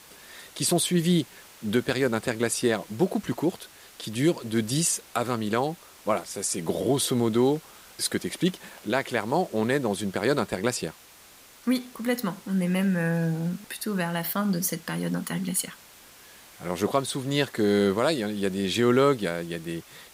qui sont suivies de périodes interglaciaires beaucoup plus courtes, qui durent de 10 000 à 20 000 ans. Voilà, ça, c'est grosso modo ce que tu expliques. Là, clairement, on est dans une période interglaciaire. Oui, complètement. On est même euh, plutôt vers la fin de cette période interglaciaire. Alors, je crois me souvenir que, voilà, il, y a, il y a des géologues, il y a, il y a des